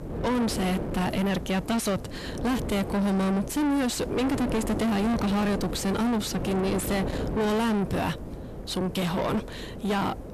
on se, että energiatasot lähtee kohomaan, mutta se myös, minkä takia sitä tehdään harjoituksen alussakin, niin se luo lämpöä sun kehoon ja